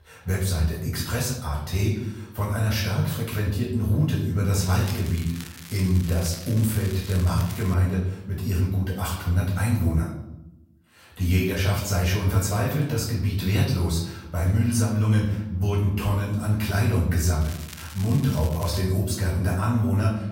Webseite Express.at von einer stark frequentierten Route über das Waldgebiet in das Umfeld der Marktgemeinde mit ihren gut 800 Einwohnern. Die Jägerschaft sei schon verzweifelt, das Gebiet wertlos. Bei Müllsammlungen wurden Tonnen an Kleidung gesammelt. Mundraub aus den Obstgärten der Anwohner